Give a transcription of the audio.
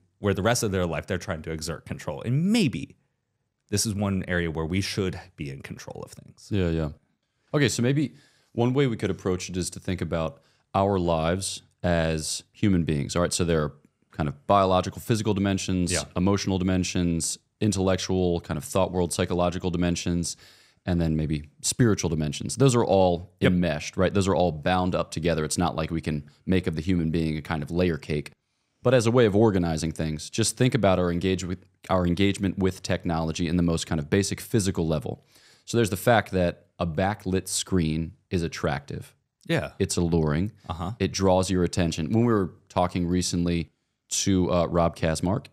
where the rest of their life they're trying to exert control and maybe this is one area where we should be in control of things yeah yeah okay so maybe one way we could approach it is to think about our lives as human beings all right so there are kind of biological physical dimensions yeah. emotional dimensions Intellectual, kind of thought world psychological dimensions, and then maybe spiritual dimensions. those are all yep. enmeshed, right? Those are all bound up together. It's not like we can make of the human being a kind of layer cake. But as a way of organizing things, just think about our engage with, our engagement with technology in the most kind of basic physical level. So there's the fact that a backlit screen is attractive. Yeah, it's alluring. Uh-huh. It draws your attention. When we were talking recently, to uh, rob casmark at